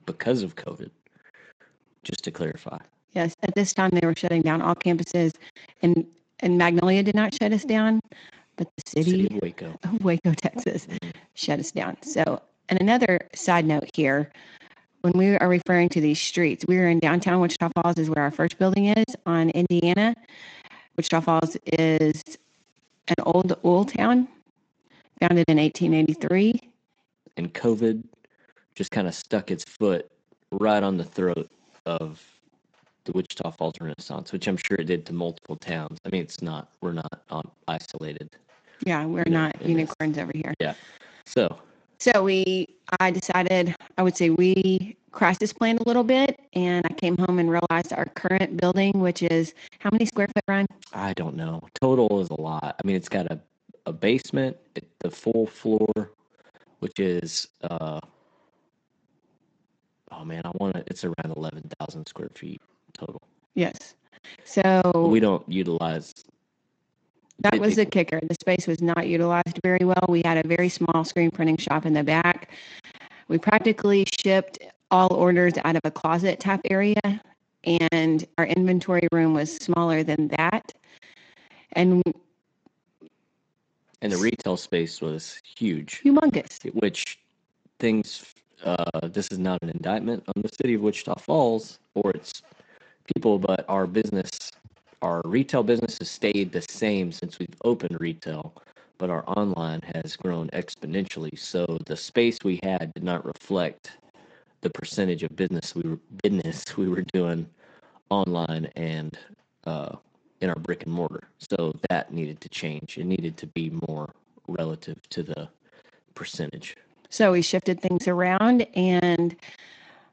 because of covid just to clarify yes at this time they were shutting down all campuses and and magnolia did not shut us down but the city, city of waco of waco texas mm. shut us down so and another side note here when we are referring to these streets we're in downtown wichita falls is where our first building is on indiana wichita falls is an old old town founded in 1883 and covid just kind of stuck its foot right on the throat of the wichita falls renaissance which i'm sure it did to multiple towns i mean it's not we're not on isolated yeah we're you know, not unicorns this. over here yeah so so we i decided i would say we crisis plan a little bit and i came home and realized our current building which is how many square foot Ryan? i don't know total is a lot i mean it's got a Basement, it, the full floor, which is uh oh man, I want to. It's around eleven thousand square feet total. Yes, so but we don't utilize. That it, was the it, kicker. The space was not utilized very well. We had a very small screen printing shop in the back. We practically shipped all orders out of a closet type area, and our inventory room was smaller than that, and. And the retail space was huge humongous which things uh, this is not an indictment on the city of Wichita Falls or its people, but our business our retail business has stayed the same since we've opened retail, but our online has grown exponentially, so the space we had did not reflect the percentage of business we were business we were doing online and uh in our brick and mortar, so that needed to change. It needed to be more relative to the percentage. So we shifted things around and